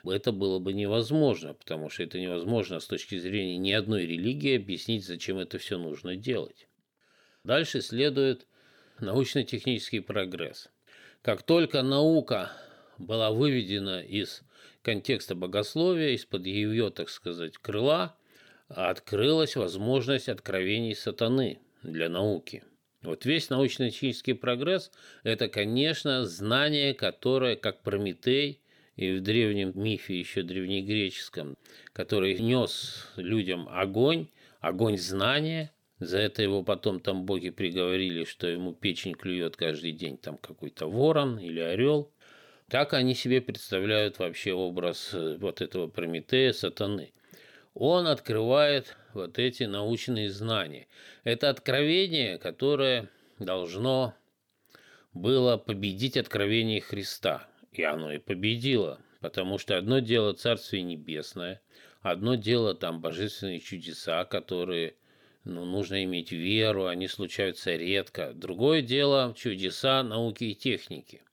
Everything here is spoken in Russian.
это было бы невозможно, потому что это невозможно с точки зрения ни одной религии объяснить, зачем это все нужно делать. Дальше следует научно-технический прогресс. Как только наука была выведена из контекста богословия, из-под ее, так сказать, крыла, открылась возможность откровений сатаны для науки. Вот весь научно-технический прогресс – это, конечно, знание, которое, как Прометей, и в древнем мифе, еще древнегреческом, который нес людям огонь, огонь знания – за это его потом там боги приговорили, что ему печень клюет каждый день там какой-то ворон или орел. Как они себе представляют вообще образ вот этого Прометея, сатаны? Он открывает вот эти научные знания. Это откровение, которое должно было победить откровение Христа. И оно и победило. Потому что одно дело Царствие Небесное, одно дело там божественные чудеса, которые ну, нужно иметь веру, они случаются редко. Другое дело – чудеса науки и техники,